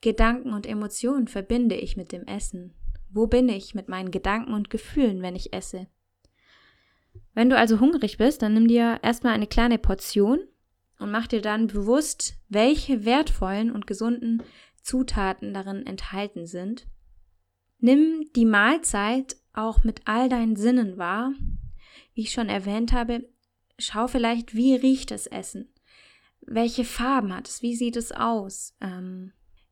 Gedanken und Emotionen verbinde ich mit dem Essen? Wo bin ich mit meinen Gedanken und Gefühlen, wenn ich esse? Wenn du also hungrig bist, dann nimm dir erstmal eine kleine Portion und mach dir dann bewusst, welche wertvollen und gesunden Zutaten darin enthalten sind. Nimm die Mahlzeit auch mit all deinen Sinnen wahr. Wie ich schon erwähnt habe, schau vielleicht, wie riecht das Essen? Welche Farben hat es? Wie sieht es aus? Ähm,